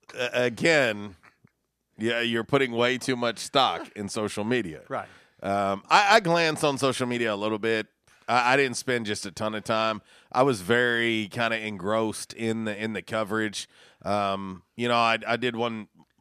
uh, again yeah you're putting way too much stock in social media right um, i i glance on social media a little bit I, I didn't spend just a ton of time i was very kind of engrossed in the in the coverage um you know i i did one